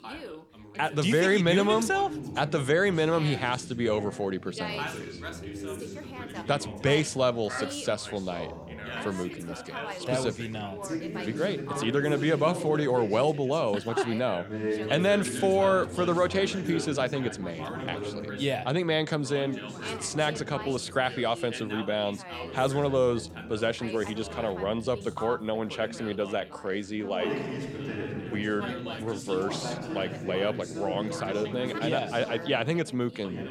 at the Do you very think he minimum. At the very minimum, he has to be over 40% on threes. That's base level successful night for Mook in this game. Specifically. That would be nuts. It would be great. It's either going to be above 40 or well below, as much as we know. And then for, for the rotation pieces, I think it's man, actually. Yeah. I think man comes in, snags a couple of scrappy offensive rebounds, has one of those possessions where he just kind of runs up the court and no one checks him. He does that crazy, like, weird reverse like layup like wrong side of the thing and yeah. i I yeah i think it's mook in